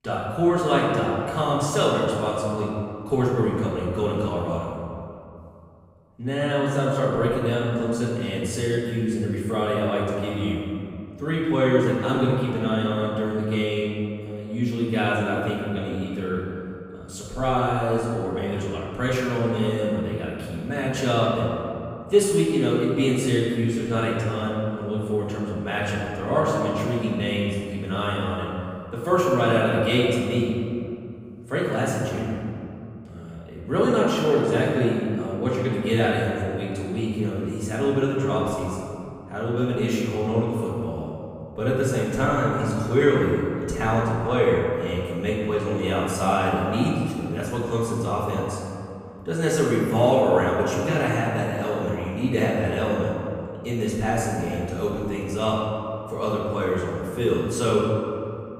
Celebrate responsibly. Coors Brewing Company, Golden, Colorado. Now it's time to start breaking down Clemson and Syracuse. And every Friday, I like to give you three players that I'm going to keep an eye on during the game. Uh, usually, guys that I think are going to either uh, surprise or maybe there's a lot of pressure on them, or they got a key matchup and this week you know it'd be in syracuse there's not a ton i want to look for in terms of matchup but there are some intriguing names to keep an eye on and the first one right out of the gate to me frank lasson jr uh, really not sure exactly uh, what you're going to get out of him from week to week you know he's had a little bit of the dropsies had a little bit of an issue holding on to the football but at the same time he's clearly a talented player and can make plays on the outside and needs to i mean that's what clemson's offense doesn't necessarily revolve around, but you've got to have that element or you need to have that element in this passing game to open things up for other players on the field. So,